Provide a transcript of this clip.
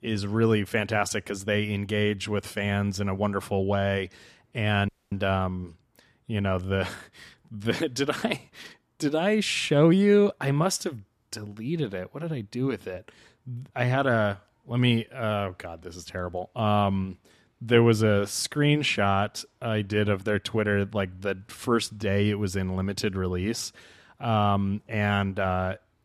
is really fantastic cuz they engage with fans in a wonderful way and um you know the, the did I did I show you? I must have deleted it. What did I do with it? I had a let me oh god, this is terrible. Um there was a screenshot I did of their Twitter, like the first day it was in limited release, um, and